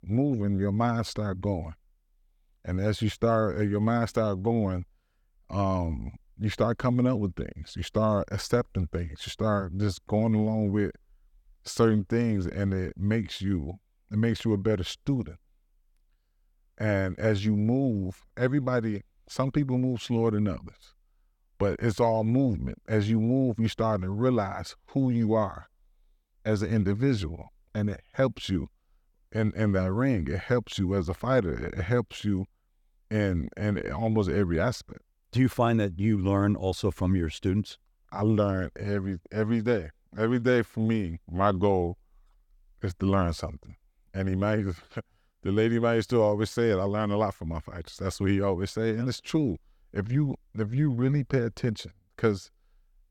moving, your mind start going, and as you start as your mind start going, um. You start coming up with things. You start accepting things. You start just going along with certain things. And it makes you it makes you a better student. And as you move, everybody, some people move slower than others, but it's all movement. As you move, you start to realize who you are as an individual. And it helps you in, in that ring. It helps you as a fighter. It helps you in in almost every aspect. Do you find that you learn also from your students? I learn every every day. Every day for me, my goal is to learn something. And he might, the lady might still always say it, I learn a lot from my fighters. That's what he always say, And it's true. If you if you really pay attention, because